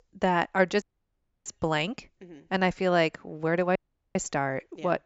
that are just blank mm-hmm. and I feel like where do I start? Yeah. What